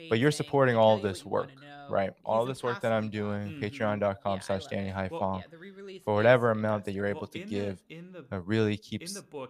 but you're supporting all of this work right all this work that i'm doing patreon.com slash danny hyphong for whatever amount that you're able to give uh, really keeps